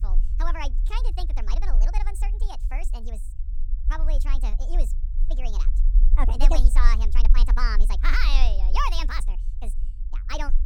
full however i kind of think that there might have been a little bit of uncertainty at first and he was probably trying to he was figuring it out okay and then because- when he saw him trying to plant a bomb he's like ha ha you're the imposter because yeah i don't